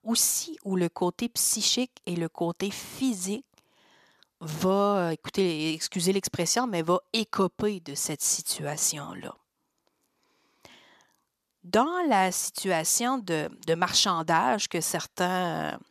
aussi où le côté psychique et le côté physique va, écoutez, excusez l'expression, mais va écoper de cette situation-là. Dans la situation de, de marchandage que certains